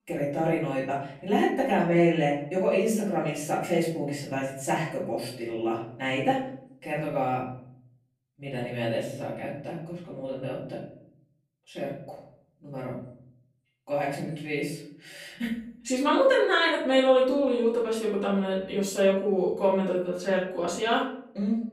tarinoita, niin lähettäkää meille joko Instagramissa, Facebookissa tai sitten sähköpostilla näitä. Kertokaa, mitä nimeä teistä saa käyttää, koska muuten ne olette serkku numero 85. Siis mä muuten näin, että meillä oli tullut YouTubessa joku tämmöinen, jossa joku kommentoi tätä serkkuasiaa. Mm.